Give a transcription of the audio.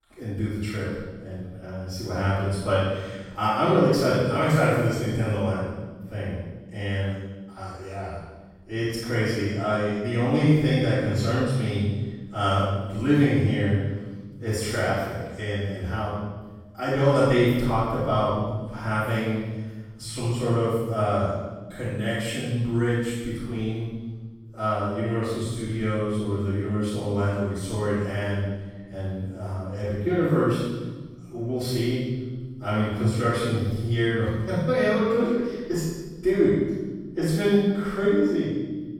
and do the trip and uh, and see what happens. But uh, I'm really excited. I'm excited for this Nintendo Land thing. And uh, yeah, it's crazy. I the only thing that concerns me, uh, living here, is traffic. And and how, I know that they've talked about having some sort of uh connection bridge between uh universal studios or the universal orlando resort and and uh epic universe we'll see i mean construction here in orlando it's dude it's been crazy